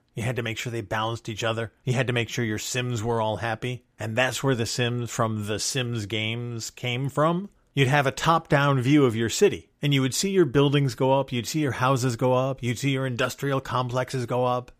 You had to make sure they balanced each other. You had to make sure your Sims were all happy. And that's where the Sims from the Sims games came from. You'd have a top-down view of your city, and you would see your buildings go up, you'd see your houses go up, you'd see your industrial complexes go up.